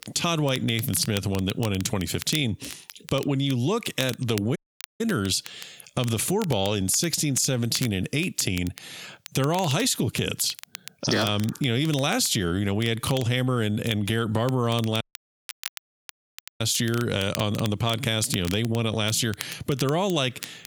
Todd White, Nathan Smith, one that won in 2015. But when you look at the winners of the four ball in 16, 17, and 18, they're all high school kids. Yeah. Um, you know, even last year, you know, we had Cole Hammer and, and Garrett Barber on last year uh, on, on the podcast. You know, they won it last year, but they're all like